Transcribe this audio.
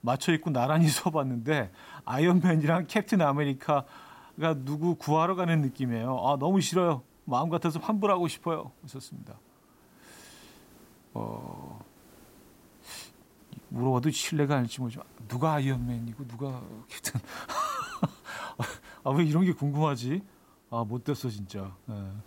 맞춰 입고 나란히 서봤는데 아이언맨이랑 캡틴 아메리카가 누구 구하러 가는 느낌이에요. 아 너무 싫어요. 마음 같아서 환불하고 싶어요. 있었습니다. 어. 물어봐도 신뢰가 아닐지 모르지만, 누가 아이언맨이고, 누가, 하여튼 아, 왜 이런 게 궁금하지? 아, 못됐어, 진짜.